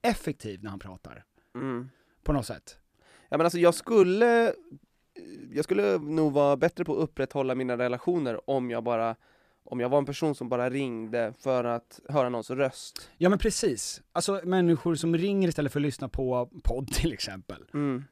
effektiv när han pratar. Mm. På något sätt. Ja, men alltså jag skulle, jag skulle nog vara bättre på att upprätthålla mina relationer om jag bara om jag var en person som bara ringde för att höra någons röst Ja men precis, alltså människor som ringer istället för att lyssna på podd till exempel mm.